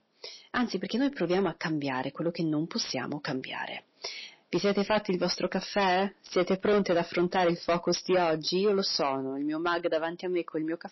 anzi perché noi proviamo a cambiare quello che non possiamo cambiare. Vi siete fatti il vostro caffè? Siete pronti ad affrontare il focus di oggi? Io lo sono, il mio mag davanti a me con il mio